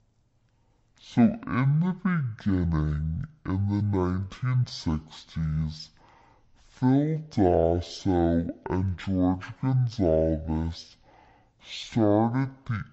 So, in the beginning, in the 1960s, Phil Dasso and George Gonzalez started the